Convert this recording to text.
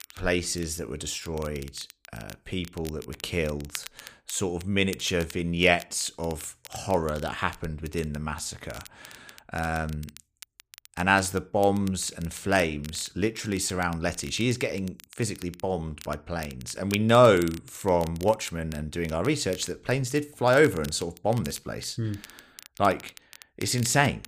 places that were destroyed. Uh, people that were killed, sort of miniature vignettes of horror that happened within the massacre. Um, and as the bombs and flames literally surround Letty, she is getting physically bombed by planes. And we know from watchmen and doing our research that planes did fly over and sort of bomb this place. Mm. Like, it's insane